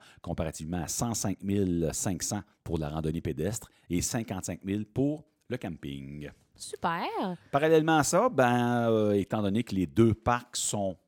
comparativement à 105 500 pour la randonnée pédestre et 55 000 pour le camping. Super. Parallèlement à ça, ben, euh, étant donné que les deux parcs sont